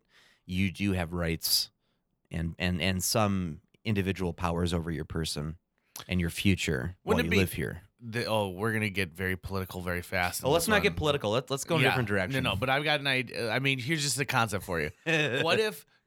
you do have rights and and, and some individual powers over your person and your future when you live here. The, oh, we're going to get very political very fast. Oh, well, let's not one. get political. Let's, let's go yeah. in a different direction. No, no, but I've got an idea. I mean, here's just a concept for you. what if